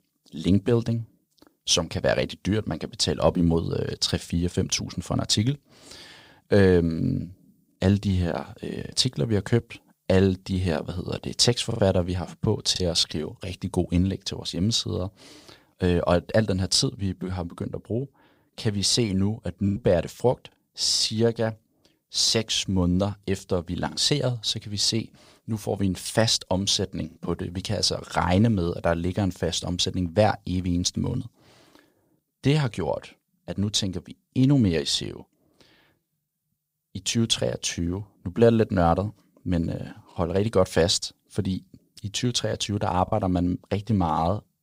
linkbuilding, som kan være rigtig dyrt, man kan betale op imod 3-4-5.000 for en artikel. Øhm, alle de her øh, artikler, vi har købt, alle de her hvad hedder det, tekstforfatter, vi har fået på til at skrive rigtig god indlæg til vores hjemmesider, øh, og at, at al den her tid, vi har begyndt at bruge, kan vi se nu, at nu bærer det frugt cirka 6 måneder efter vi lancerede, så kan vi se, nu får vi en fast omsætning på det. Vi kan altså regne med, at der ligger en fast omsætning hver evig eneste måned. Det har gjort, at nu tænker vi endnu mere i SEO. I 2023, nu bliver det lidt nørdet, men hold rigtig godt fast, fordi i 2023, der arbejder man rigtig meget